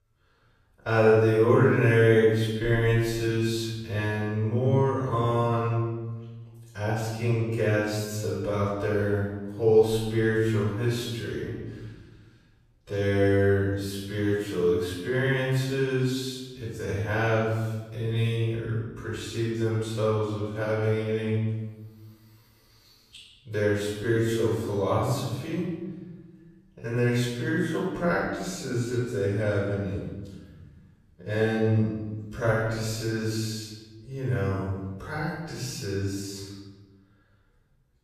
out of the ordinary experiences and more on asking guests about their whole spiritual history, their spiritual experiences, if they have any or perceive themselves of having any, their spiritual philosophy, and their spiritual practices, if they have any. And practices, you know, practices